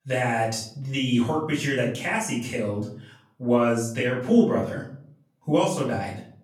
that the Hork Bajir that Cassie killed was their pool brother who also died